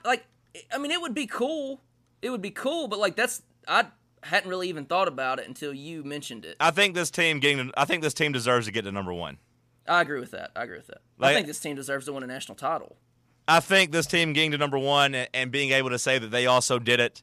like I mean it would be cool it would be cool, but like that's I hadn't really even thought about it until you mentioned it. I think this team getting to, I think this team deserves to get to number one I agree with that I agree with that like, I think this team deserves to win a national title. I think this team getting to number one and being able to say that they also did it